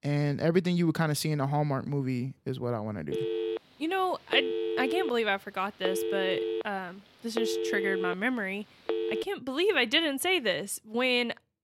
and everything you would kind of see in a hallmark movie is what i want to do you know i i can't believe i forgot this but um, this just triggered my memory i can't believe i didn't say this when